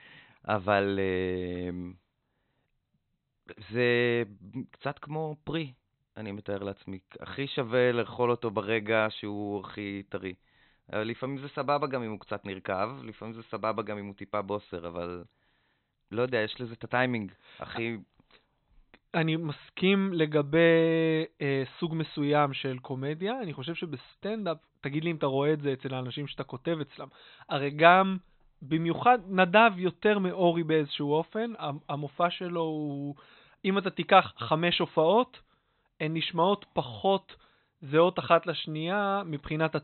אבל uh, זה קצת כמו פרי. אני מתאר לעצמי, הכי שווה לאכול אותו ברגע שהוא הכי טרי. לפעמים זה סבבה גם אם הוא קצת נרקב, לפעמים זה סבבה גם אם הוא טיפה בוסר, אבל לא יודע, יש לזה את הטיימינג הכי... אני מסכים לגבי אה, סוג מסוים של קומדיה, אני חושב שבסטנדאפ, תגיד לי אם אתה רואה את זה אצל האנשים שאתה כותב אצלם. הרי גם, במיוחד, נדב יותר מאורי באיזשהו אופן, המופע שלו הוא, אם אתה תיקח חמש הופעות, הן נשמעות פחות זהות אחת לשנייה מבחינת